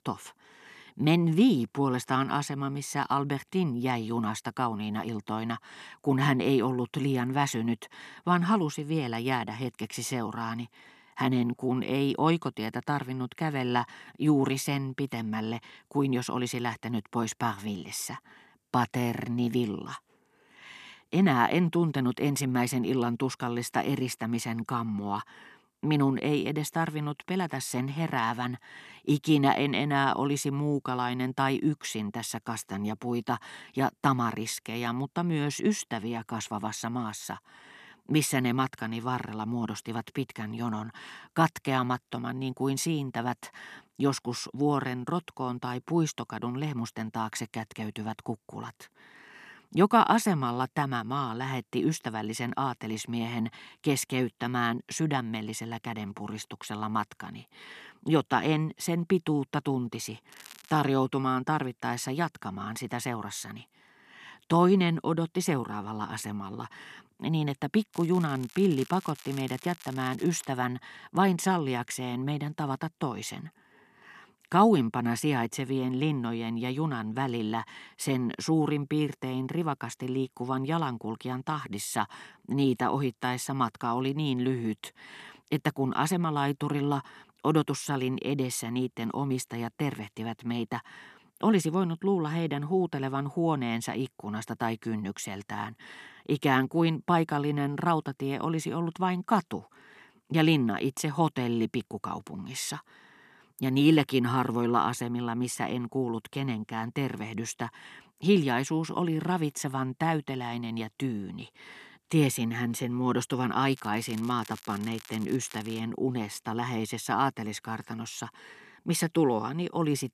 Men vii puolestaan asema, missä Albertin jäi junasta kauniina iltoina, kun hän ei ollut liian väsynyt, vaan halusi vielä jäädä hetkeksi seuraani. Hänen kun ei oikotietä tarvinnut kävellä juuri sen pitemmälle kuin jos olisi lähtenyt pois pärvillissä. Paternivilla. Enää en tuntenut ensimmäisen illan tuskallista eristämisen kammoa. Minun ei edes tarvinnut pelätä sen heräävän. Ikinä en enää olisi muukalainen tai yksin tässä kastanjapuita ja tamariskeja, mutta myös ystäviä kasvavassa maassa, missä ne matkani varrella muodostivat pitkän jonon, katkeamattoman niin kuin siintävät, joskus vuoren rotkoon tai puistokadun lehmusten taakse kätkeytyvät kukkulat. Joka asemalla tämä maa lähetti ystävällisen aatelismiehen keskeyttämään sydämellisellä kädenpuristuksella matkani, jotta en sen pituutta tuntisi, tarjoutumaan tarvittaessa jatkamaan sitä seurassani. Toinen odotti seuraavalla asemalla, niin että pikkujunan pilli pakotti meidät jättämään ystävän vain salliakseen meidän tavata toisen. Kauimpana sijaitsevien linnojen ja junan välillä sen suurin piirtein rivakasti liikkuvan jalankulkijan tahdissa niitä ohittaessa matka oli niin lyhyt, että kun asemalaiturilla, odotussalin edessä niiden omistajat tervehtivät meitä, olisi voinut luulla heidän huutelevan huoneensa ikkunasta tai kynnykseltään. Ikään kuin paikallinen rautatie olisi ollut vain katu ja linna itse hotelli pikkukaupungissa. Ja niilläkin harvoilla asemilla, missä en kuullut kenenkään tervehdystä, hiljaisuus oli ravitsevan täyteläinen ja tyyni. Tiesin hän sen muodostuvan aikaisin maatapanneiden ystävien unesta läheisessä aateliskartanossa, missä tuloani olisi